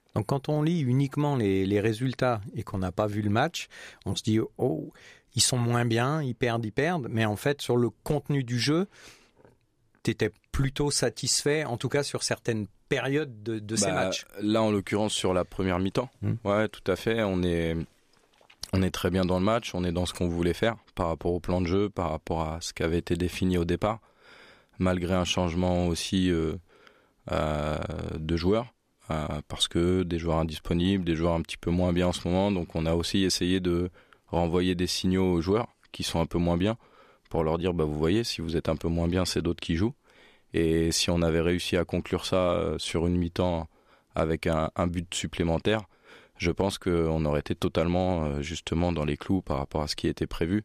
Donc quand on lit uniquement les, les résultats et qu'on n'a pas vu le match, on se dit, oh, ils sont moins bien, ils perdent, ils perdent. Mais en fait, sur le contenu du jeu, tu étais plutôt satisfait, en tout cas sur certaines périodes de, de bah, ces matchs. Là, en l'occurrence, sur la première mi-temps. Mmh. Oui, tout à fait. On est, on est très bien dans le match, on est dans ce qu'on voulait faire par rapport au plan de jeu, par rapport à ce qui avait été défini au départ, malgré un changement aussi euh, euh, de joueurs. Euh, parce que des joueurs indisponibles, des joueurs un petit peu moins bien en ce moment. Donc, on a aussi essayé de renvoyer des signaux aux joueurs qui sont un peu moins bien pour leur dire bah vous voyez si vous êtes un peu moins bien c'est d'autres qui jouent et si on avait réussi à conclure ça sur une mi-temps avec un, un but supplémentaire je pense qu'on aurait été totalement justement dans les clous par rapport à ce qui était prévu